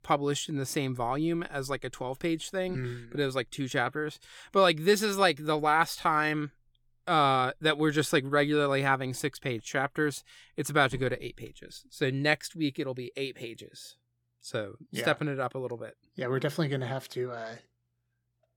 published in the same volume as like a 12 page thing, mm. but it was like two chapters. But like, this is like the last time uh, that we're just like regularly having six page chapters. It's about to go to eight pages. So next week, it'll be eight pages. So yeah. stepping it up a little bit. Yeah, we're definitely going to have to uh,